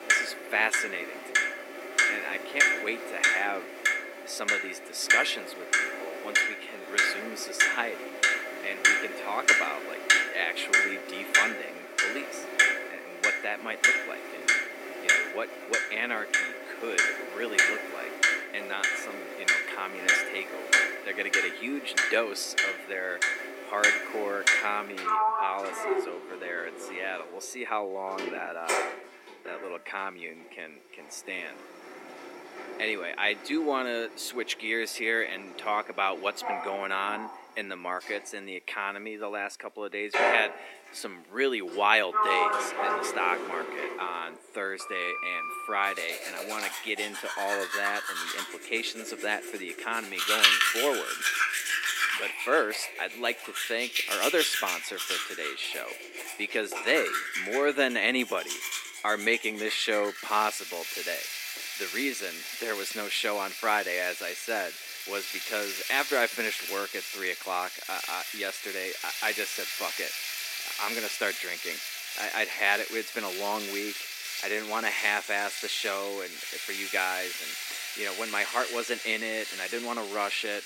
this is fascinating to me and i can't wait to have some of these discussions with people once we can resume society and we can talk about like actually defunding police and what that might look like and you know what what anarchy could really look like and not some, you know, communist takeover. They're gonna get a huge dose of their hardcore commie policies over there in Seattle. We'll see how long that, uh, that little commune can, can stand. Anyway, I do wanna switch gears here and talk about what's been going on in the markets, in the economy, the last couple of days. We had some really wild days in the stock market on Thursday and Friday. And I want to get into all of that and the implications of that for the economy going forward. But first, I'd like to thank our other sponsor for today's show because they, more than anybody, are making this show possible today the reason there was no show on friday as i said was because after i finished work at three o'clock uh, uh, yesterday I-, I just said fuck it I- i'm gonna start drinking I- i'd had it it's been a long week i didn't want to half-ass the show and for you guys and you know when my heart wasn't in it and i didn't want to rush it